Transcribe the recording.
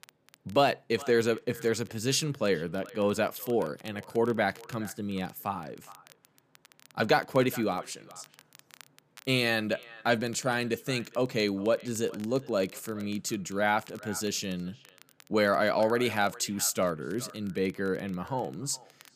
But if there's a if there's a position player that goes at 4 and a quarterback comes to me at 5. I've got quite a few options. And I've been trying to think, okay, what does it look like for me to draft a position where I already have two starters in Baker and Mahomes?